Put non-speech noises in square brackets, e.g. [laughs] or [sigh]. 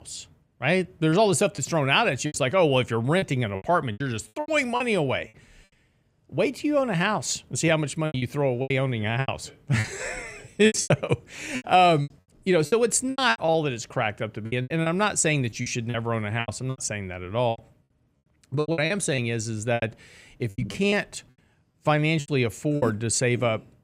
right there's all this stuff that's thrown out at you it's just like oh well if you're renting an apartment you're just throwing money away wait till you own a house and see how much money you throw away owning a house [laughs] so um, you know so it's not all that it's cracked up to be and, and i'm not saying that you should never own a house i'm not saying that at all but what i am saying is is that if you can't financially afford to save up